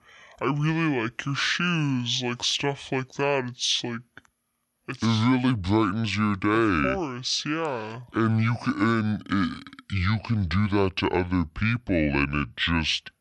i really like your shoes like stuff like that it's like it's it really brightens your day of course yeah and you can and it, you can do that to other people and it just